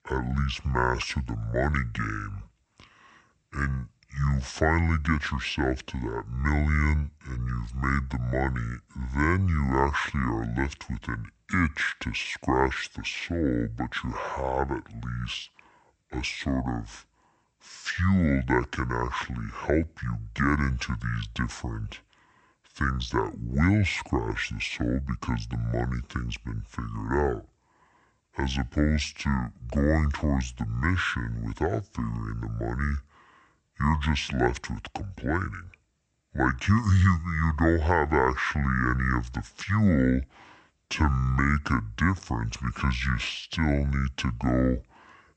at least master the money game and you finally get yourself to that million and you've made the money, then you actually are left with an itch to scratch the soul, but you have at least a sort of fuel that can actually help you get into these different things that will scratch the soul because the money thing's been figured out as opposed to going towards the mission without figuring the money you're just left with complaining like you, you you don't have actually any of the fuel to make a difference because you still need to go